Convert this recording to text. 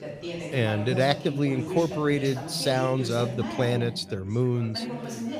and it actively incorporated sounds of the planets, their moons,